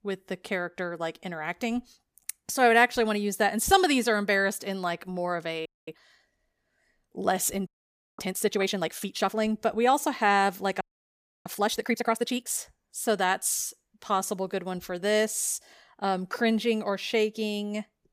with the character like interacting. So I would actually want to use that. And some of these are embarrassed in like more of a less intense situation like feet shuffling. But we also have like a flush that creeps across the cheeks. So that's possible good one for this. Um, cringing or shaking,